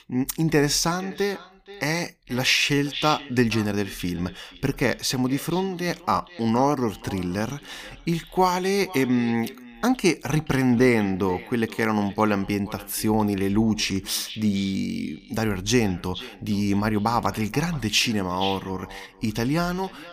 interessante è la scelta del genere del film, perché siamo di fronte a un horror thriller il quale... Ehm, anche riprendendo quelle che erano un po' le ambientazioni, le luci di Dario Argento, di Mario Bava, del grande cinema horror italiano,